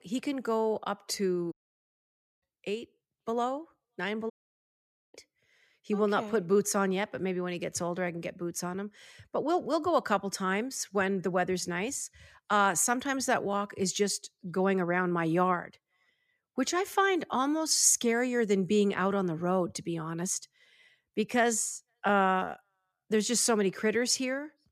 he can go up to 8 below 9 below feet he okay. will not put boots on yet but maybe when he gets older i can get boots on him but we'll we'll go a couple times when the weather's nice uh, sometimes that walk is just going around my yard which i find almost scarier than being out on the road to be honest because uh there's just so many critters here